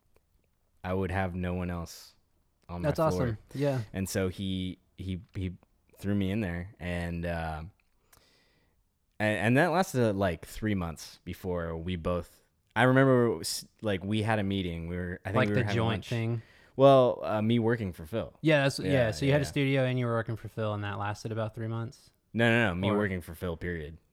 i would have no one else on my that's floor. awesome yeah and so he he he threw me in there and uh and, and that lasted like three months before we both i remember it was like we had a meeting we were I think like we the were joint lunch. thing well, uh, me working for Phil. Yeah, that's, yeah, yeah. So you yeah. had a studio, and you were working for Phil, and that lasted about three months. No, no, no. Me right. working for Phil. Period.